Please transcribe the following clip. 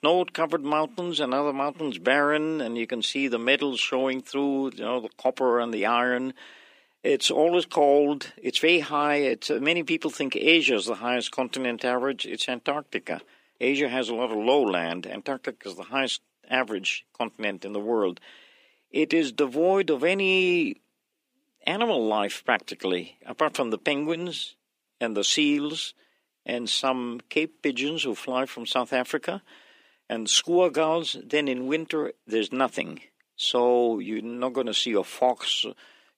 mountains and other mountains barren and you can see the metals showing through, you know, the copper and the iron. It's always cold. It's very high. It's, uh, many people think Asia is the highest continent average. It's Antarctica. Asia has a lot of lowland. Antarctica is the highest average continent in the world. It is devoid of any animal life practically, apart from the penguins and the seals and some Cape pigeons who fly from South Africa and skua gulls. Then in winter, there's nothing. So you're not going to see a fox.